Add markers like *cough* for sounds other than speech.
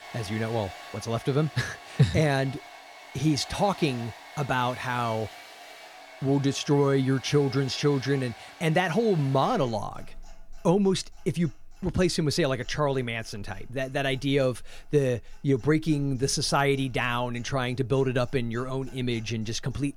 as you know. Well, what's left of him, *laughs* and he's talking about how we'll destroy your children's children, and and that whole monologue almost, if you replace him with say like a Charlie Manson type. That that idea of the you know breaking the society down and trying to build it up in your own image and just complete